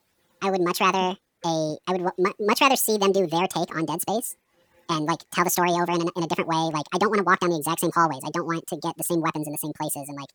I would much rather a i would w- much rather see them do their take on dead space and like tell the story over in a, in a different way like i don't want to walk down the exact same hallways i don't want to get the same weapons in the same places and like